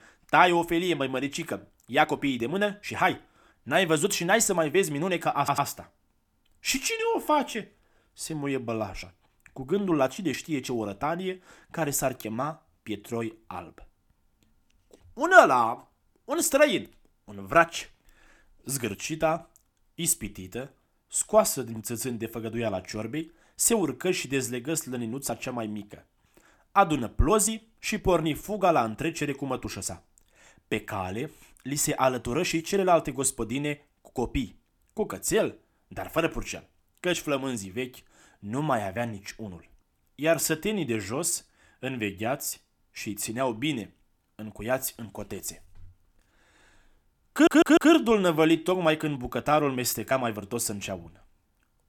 Tai o felie, mai măricică, ia copiii de mână și hai. N-ai văzut și n-ai să mai vezi minune ca asta. Și cine o face? Se muie bălașa, cu gândul la cine știe ce orătanie care s-ar chema Pietroi Alb. Unul ăla, un străin, un vraci, zgârcită, ispitită, scoasă din țățând de făgăduia la ciorbei, se urcă și dezlegă slăninuța cea mai mică. Adună plozii și porni fuga la întrecere cu mătușa sa. Pe cale li se alătură și celelalte gospodine cu copii, cu cățel, dar fără purcel, căci flămânzii vechi nu mai avea nici unul. Iar sătenii de jos, învegheați și îi țineau bine, încuiați în cotețe. Cârdul năvălit tocmai când bucătarul mesteca mai vârtos în ceaună.